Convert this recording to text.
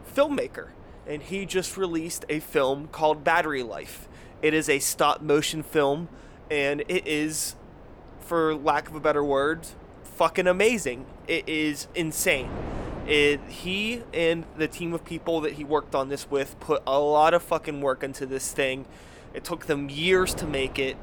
filmmaker and he just released a film called Battery Life. It is a stop motion film and it is, for lack of a better word, fucking amazing. It is insane. It, he and the team of people that he worked on this with put a lot of fucking work into this thing it took them years to make it